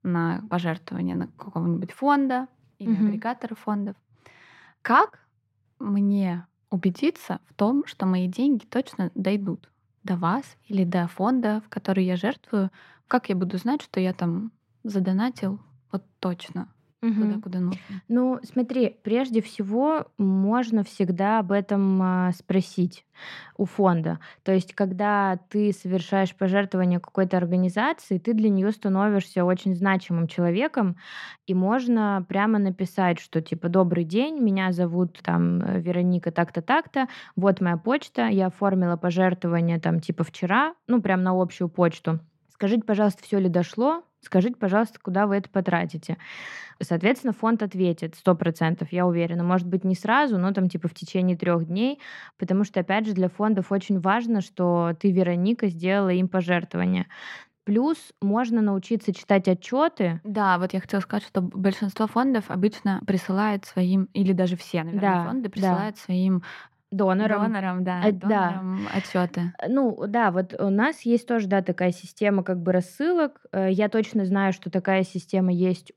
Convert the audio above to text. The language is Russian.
на пожертвование на какого-нибудь фонда или mm-hmm. агрегатора фондов, как мне убедиться в том, что мои деньги точно дойдут до вас или до фонда, в который я жертвую? Как я буду знать, что я там задонатил вот точно? куда-куда mm-hmm. Ну смотри, прежде всего можно всегда об этом спросить у фонда. То есть когда ты совершаешь пожертвование какой-то организации, ты для нее становишься очень значимым человеком, и можно прямо написать, что типа добрый день, меня зовут там Вероника так-то так-то, вот моя почта, я оформила пожертвование там типа вчера, ну прям на общую почту. Скажите, пожалуйста, все ли дошло? Скажите, пожалуйста, куда вы это потратите. Соответственно, фонд ответит 100%, я уверена. Может быть не сразу, но там типа в течение трех дней. Потому что, опять же, для фондов очень важно, что ты, Вероника, сделала им пожертвование. Плюс можно научиться читать отчеты. Да, вот я хотела сказать, что большинство фондов обычно присылает своим, или даже все, наверное, да, фонды присылают да. своим... Донором. донором, да, а, донором да, отчеты. Ну, да, вот у нас есть тоже, да, такая система как бы рассылок. Я точно знаю, что такая система есть